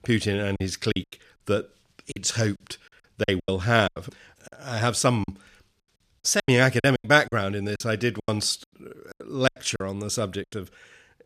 putin and his clique that it's hoped they will have i have some semi-academic background in this i did once lecture on the subject of